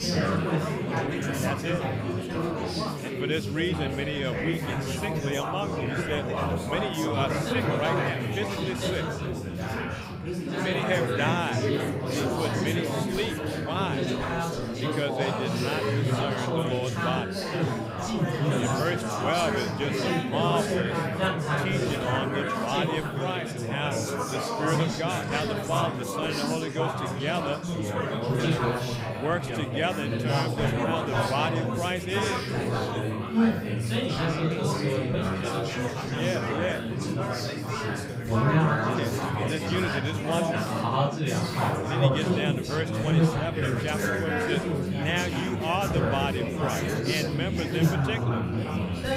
That's it. And for this reason, many are weak and sickly among you. He said, Many of you are sick right now, physically sick. Many have died, as he put many asleep. Why? Because they did not discern the Lord's body. And verse 12 is just a marvelous teaching on the body of Christ and how the Spirit of God, how the Father, the Son, and the Holy Ghost together works together in terms of how the body of Christ is. Mm hmm. Yes, yes. this unity, this oneness. And then he gets down to verse 27 of chapter 12. He says, Now you are the body of Christ and members in particular.